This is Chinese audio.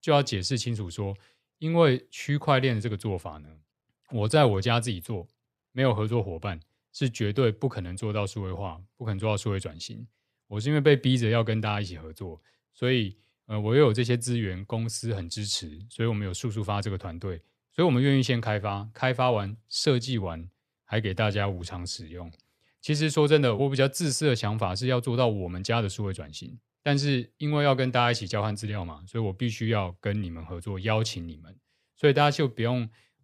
就要解释清楚说，因为区块链的这个做法呢，我在我家自己做，没有合作伙伴，是绝对不可能做到数位化，不可能做到数位转型。我是因为被逼着要跟大家一起合作，所以，呃，我又有这些资源，公司很支持，所以我们有速速发这个团队，所以我们愿意先开发，开发完、设计完，还给大家无偿使用。其实说真的，我比较自私的想法是要做到我们家的数位转型。但是因为要跟大家一起交换资料嘛，所以我必须要跟你们合作，邀请你们，所以大家就不用